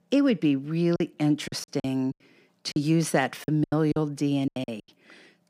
it would be really interesting. To use that familial DNA